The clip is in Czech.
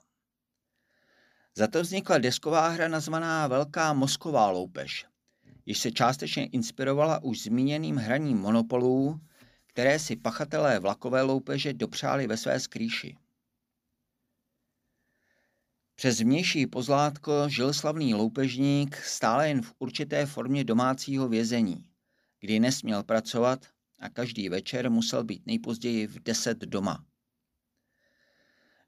Za to vznikla desková hra nazvaná Velká mosková loupež. Když se částečně inspirovala už zmíněným hraním monopolů, které si pachatelé vlakové loupeže dopřáli ve své skrýši. Přes vnější pozlátko žil slavný loupežník stále jen v určité formě domácího vězení, kdy nesměl pracovat a každý večer musel být nejpozději v deset doma.